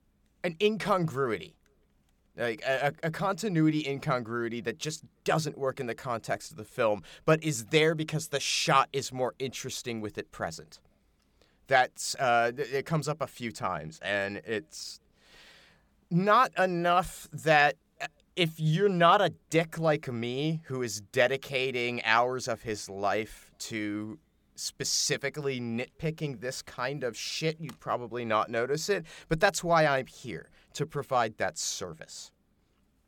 an incongruity like a, a continuity incongruity that just doesn't work in the context of the film but is there because the shot is more interesting with it present that's, uh, it comes up a few times, and it's not enough that if you're not a dick like me who is dedicating hours of his life to specifically nitpicking this kind of shit, you'd probably not notice it. But that's why I'm here, to provide that service.